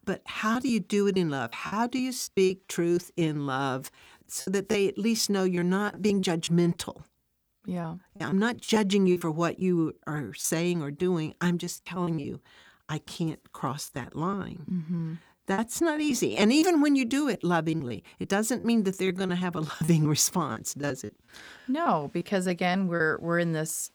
but how do you do it in love? How do you speak truth in love so that they at least know you're not being judgmental? Yeah, yeah. I'm not judging you for what you are saying or doing. I'm just telling you, I can't cross that line. Mm-hmm. That's not easy. And even when you do it lovingly, it doesn't mean that they're going to have a loving response, does it? No, because again, we're we're in this